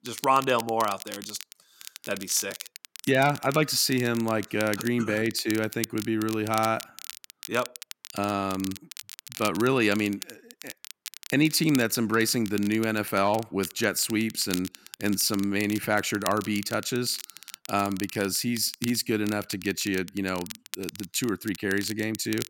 just Rondell Moore out there, just that'd be sick. Yeah, I'd like to see him like uh, Green uh, Bay too. I think would be really hot. Yep. Um But really, I mean. Any team that's embracing the new NFL with jet sweeps and, and some manufactured RB touches, um, because he's he's good enough to get you you know the, the two or three carries a game too,